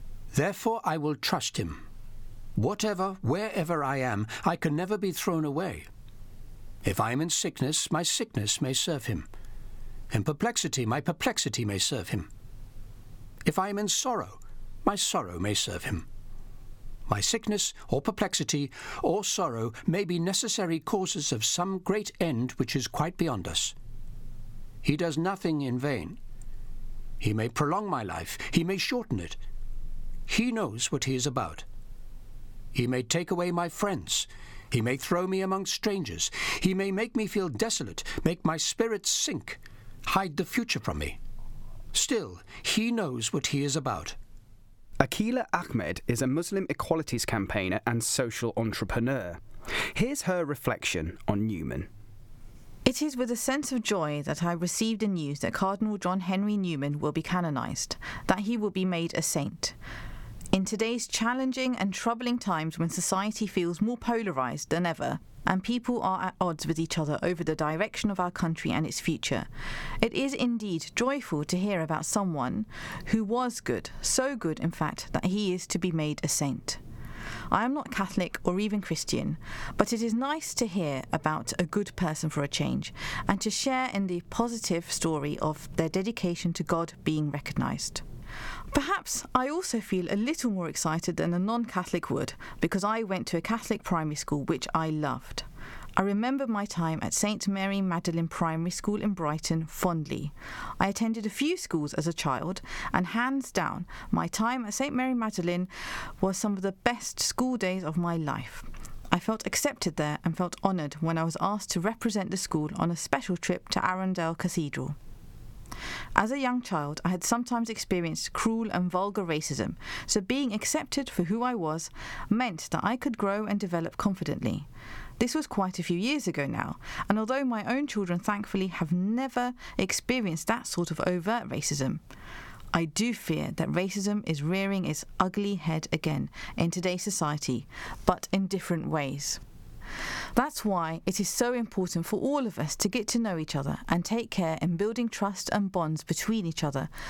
Therefore I will trust Him. Whatever, wherever I am, I can never be thrown away. If I am in sickness, my sickness may serve Him. In perplexity, my perplexity may serve Him. If I am in sorrow, my sorrow may serve him. My sickness or perplexity or sorrow may be necessary causes of some great end which is quite beyond us. He does nothing in vain. He may prolong my life, he may shorten it. He knows what he is about. He may take away my friends, he may throw me among strangers, he may make me feel desolate, make my spirits sink, hide the future from me. Still, he knows what he is about. Akilah Ahmed is a Muslim equalities campaigner and social entrepreneur. Here's her reflection on Newman. It is with a sense of joy that I received the news that Cardinal John Henry Newman will be canonized, that he will be made a saint. In today's challenging and troubling times when society feels more polarized than ever, and people are at odds with each other over the direction of our country and its future. It is indeed joyful to hear about someone who was good, so good in fact, that he is to be made a saint. I am not Catholic or even Christian, but it is nice to hear about a good person for a change and to share in the positive story of their dedication to God being recognised. Perhaps I also feel a little more excited than a non Catholic would because I went to a Catholic primary school which I loved. I remember my time at Saint Mary Magdalene Primary School in Brighton fondly. I attended a few schools as a child, and hands down, my time at Saint Mary Magdalene was some of the best school days of my life. I felt accepted there and felt honoured when I was asked to represent the school on a special trip to Arundel Cathedral. As a young child, I had sometimes experienced cruel and vulgar racism, so being accepted for who I was meant that I could grow and develop confidently. This was quite a few years ago now, and although my own children thankfully have never experienced that sort of overt racism, I do fear that racism is rearing its ugly head again in today's society, but in different ways. That's why it is so important for all of us to get to know each other and take care in building trust and bonds between each other